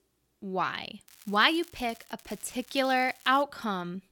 why. Why you pick a particular outcome